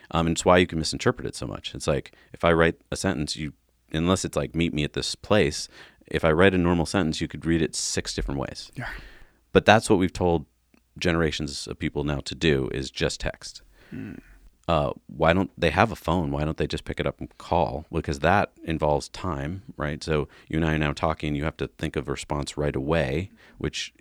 Um, and it's why you can misinterpret it so much. It's like, if I write a sentence, you unless it's like, meet me at this place, if I write a normal sentence, you could read it six different ways. Yeah. But that's what we've told generations of people now to do, is just text. Mm. Uh, why don't they have a phone? Why don't they just pick it up and call? Because that involves time, right? So you and I are now talking. You have to think of a response right away, which